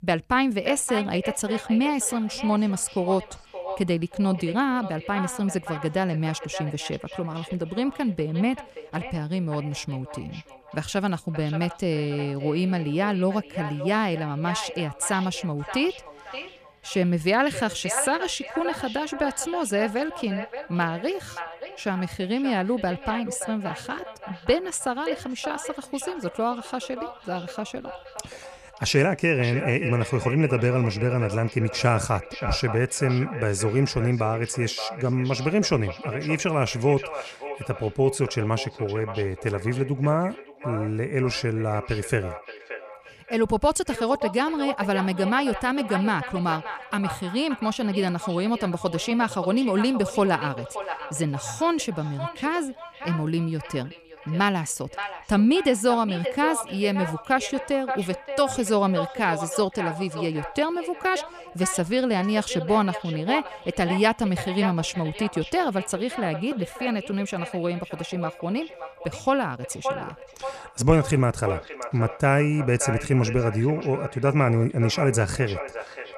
ב-2010 היית צריך 128 משכורות כדי לקנות דירה, ב-2020 זה כבר גדל ל-137. כלומר, אנחנו מדברים כאן באמת על פערים מאוד משמעותיים. ועכשיו אנחנו באמת רואים עלייה, לא רק עלייה, אלא ממש האצה משמעותית, שמביאה לכך ששר השיכון החדש בעצמו, זאב אלקין, מעריך שהמחירים יעלו ב-2021 בין 10% ל-15%. אחוזים. זאת לא הערכה שלי, זו הערכה שלו. השאלה, קרן, אם אנחנו יכולים לדבר על משבר הנדל"ן כמקשה אחת, או שבעצם באזורים שונים בארץ יש גם משברים שונים. הרי אי אפשר להשוות את הפרופורציות של מה שקורה בתל אביב, לדוגמה, לאלו של הפריפריה. אלו פרופורציות אחרות לגמרי, אבל המגמה היא אותה מגמה. כלומר, המחירים, כמו שנגיד אנחנו רואים אותם בחודשים האחרונים, עולים בכל הארץ. זה נכון שבמרכז הם עולים יותר. מה לעשות? תמיד אזור המרכז יהיה מבוקש יותר, ובתוך אזור המרכז, אזור תל אביב, יהיה יותר מבוקש, וסביר להניח שבו אנחנו נראה את עליית המחירים המשמעותית יותר, אבל צריך להגיד, לפי הנתונים שאנחנו רואים בחודשים האחרונים, בכל הארץ יש עלייה. אז בואי נתחיל מההתחלה. מתי בעצם התחיל משבר הדיור, או את יודעת מה, אני, אני אשאל את זה אחרת.